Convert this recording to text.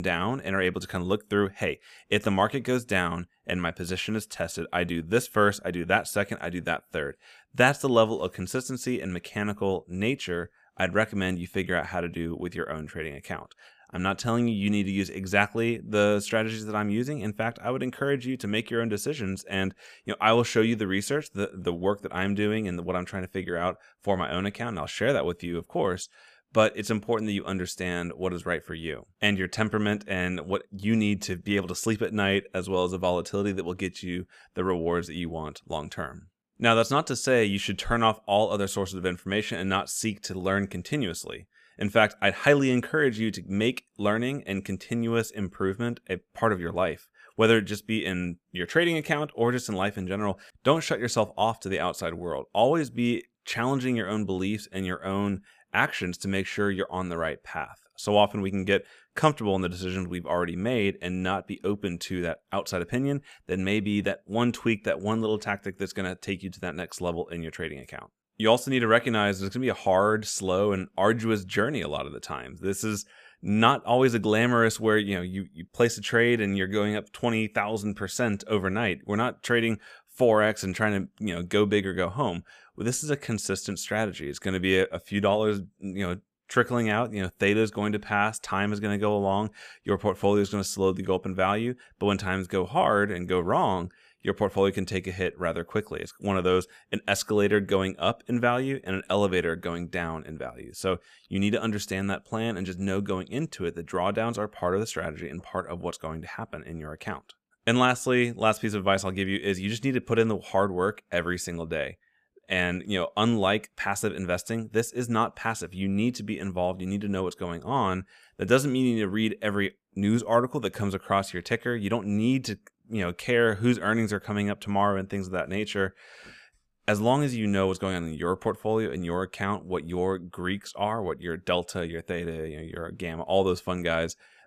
down and are able to kind of look through, hey, if the market goes down and my position is tested, I do this first, I do that second, I do that third. That's the level of consistency and mechanical nature. I'd recommend you figure out how to do with your own trading account. I'm not telling you you need to use exactly the strategies that I'm using. In fact, I would encourage you to make your own decisions and you know I will show you the research, the, the work that I'm doing and the, what I'm trying to figure out for my own account. and I'll share that with you, of course. but it's important that you understand what is right for you and your temperament and what you need to be able to sleep at night as well as the volatility that will get you the rewards that you want long term. Now that's not to say you should turn off all other sources of information and not seek to learn continuously. In fact, I'd highly encourage you to make learning and continuous improvement a part of your life, whether it just be in your trading account or just in life in general. Don't shut yourself off to the outside world. Always be challenging your own beliefs and your own actions to make sure you're on the right path. So often we can get comfortable in the decisions we've already made and not be open to that outside opinion, then maybe that one tweak, that one little tactic that's going to take you to that next level in your trading account. You also need to recognize there's going to be a hard, slow, and arduous journey a lot of the time. This is not always a glamorous where, you know, you, you place a trade and you're going up 20,000% overnight. We're not trading Forex and trying to, you know, go big or go home. Well, this is a consistent strategy. It's going to be a, a few dollars, you know trickling out, you know, theta is going to pass, time is going to go along, your portfolio is going to slowly go up in value, but when times go hard and go wrong, your portfolio can take a hit rather quickly. It's one of those an escalator going up in value and an elevator going down in value. So, you need to understand that plan and just know going into it that drawdowns are part of the strategy and part of what's going to happen in your account. And lastly, last piece of advice I'll give you is you just need to put in the hard work every single day. And you know, unlike passive investing, this is not passive. You need to be involved. You need to know what's going on. That doesn't mean you need to read every news article that comes across your ticker. You don't need to, you know care whose earnings are coming up tomorrow and things of that nature. As long as you know what's going on in your portfolio, in your account, what your Greeks are, what your delta, your theta, you know, your gamma, all those fun guys,